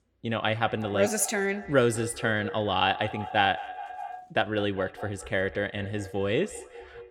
you know, I happen to like roses turn roses turn a lot. I think that that really worked for his character and his voice.